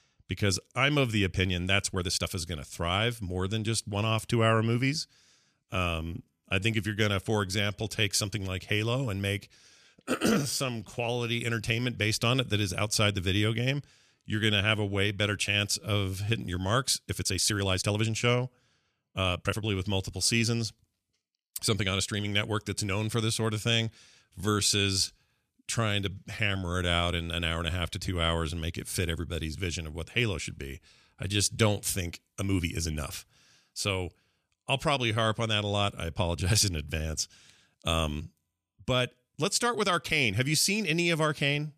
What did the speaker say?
because I'm of the opinion that's where this stuff is going to thrive more than just one off two hour movies. Um, I think if you're going to, for example, take something like Halo and make some quality entertainment based on it that is outside the video game, you're going to have a way better chance of hitting your marks if it's a serialized television show, uh, preferably with multiple seasons, something on a streaming network that's known for this sort of thing versus. Trying to hammer it out in an hour and a half to two hours and make it fit everybody's vision of what Halo should be, I just don't think a movie is enough. So I'll probably harp on that a lot. I apologize in advance. Um, but let's start with Arcane. Have you seen any of Arcane